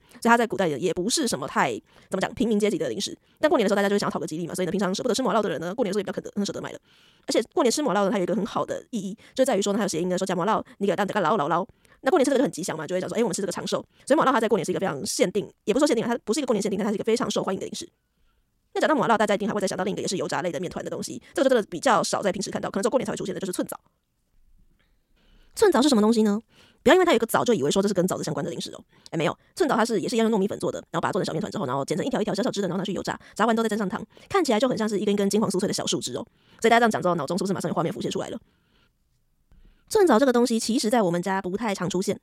，所以它在古代也不是什么太怎么讲平民阶级的零食。但过年的时候，大家就是想要讨个吉利嘛，所以呢，平常舍不得吃馍烙的人呢，过年的时候也比较肯得很舍得买了。而且过年吃馍烙呢，它有一个很好的意义，就是在于说呢，它有谐音呢，说加馍烙，你给当加个老老老。烧烧那过年吃这个就很吉祥嘛，就会讲说：“哎、欸，我们吃这个长寿。”所以马酪它在过年是一个非常限定，也不是说限定啊，它不是一个过年限定，它它是一个非常受欢迎的零食。那讲到马酪，大家一定还会再想到另一个也是油炸类的面团的东西，这个就真的比较少在平时看到，可能只有过年才会出现的，就是寸枣。寸枣是什么东西呢？不要因为它有一个枣就以为说这是跟枣子相关的零食哦、喔。哎、欸，没有。寸枣它是也是一样用糯米粉做的，然后把它做成小面团之后，然后剪成一条一条小小枝的，然后拿去油炸，炸完之后再沾上糖，看起来就很像是一根一根金黄酥脆的小树枝哦、喔。所以大家这样讲之后，脑中是不是马上有画面浮现出来了？寸枣这个东西，其实在我们家不太常出现